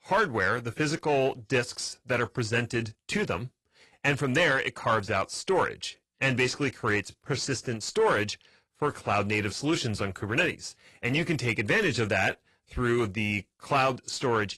hardware the physical disks that are presented to them and from there it carves out storage and basically creates persistent storage for cloud native solutions on kubernetes and you can take advantage of that through the cloud storage